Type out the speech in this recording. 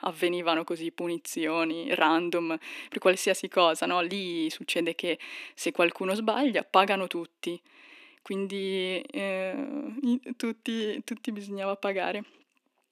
avvenivano così punizioni random per qualsiasi cosa no lì succede che se qualcuno sbaglia pagano tutti quindi eh, tutti tutti bisognava pagare